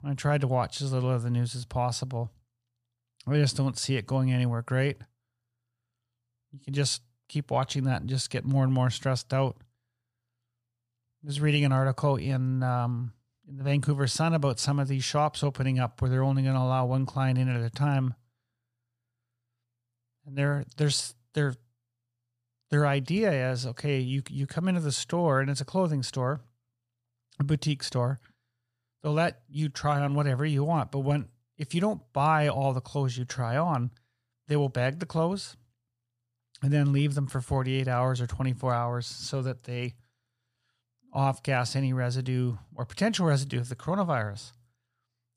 I tried to watch as little of the news as possible. I just don't see it going anywhere great. You can just keep watching that and just get more and more stressed out. I was reading an article in. Um, in the Vancouver sun about some of these shops opening up where they're only going to allow one client in at a time and there's their they're, their idea is okay you you come into the store and it's a clothing store a boutique store they'll let you try on whatever you want but when if you don't buy all the clothes you try on they will bag the clothes and then leave them for 48 hours or 24 hours so that they off gas any residue or potential residue of the coronavirus